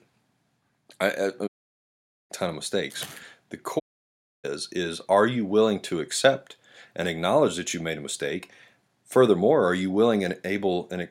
I, I, a ton of mistakes. The, core, is is are you willing to accept and acknowledge that you made a mistake? Furthermore, are you willing and able and,